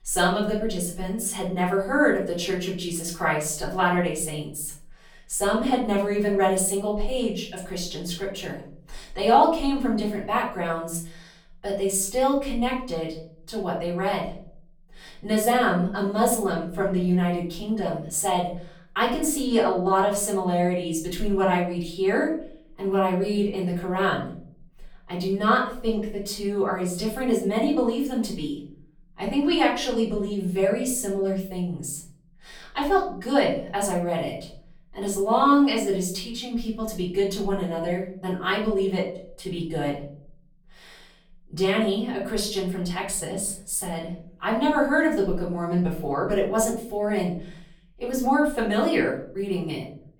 Some of the participants had never heard of the Church of Jesus Christ of Latter-day Saints. Some had never even read a single page of Christian scripture. They all came from different backgrounds, but they still connected to what they read. Nizam, a Muslim from the United Kingdom, said, "I can see a lot of similarities between what I read here and what I read in the Quran. I do not think the two are as different as many believe them to be." I think we actually believe very similar things. I felt good as I read it, and as long as it is teaching people to be good to one another, then I believe it to be good. Danny, a Christian from Texas, said I've never heard of the Book of Mormon before, but it wasn't foreign. It was more familiar reading it.